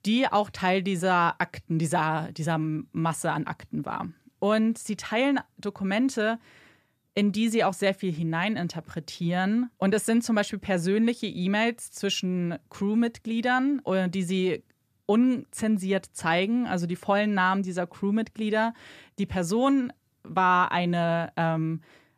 die auch Teil dieser Akten, dieser dieser Masse an Akten war. Und sie teilen Dokumente, in die sie auch sehr viel hineininterpretieren. Und es sind zum Beispiel persönliche E-Mails zwischen Crewmitgliedern oder die sie unzensiert zeigen, also die vollen Namen dieser Crewmitglieder. Die Person war eine. Ähm,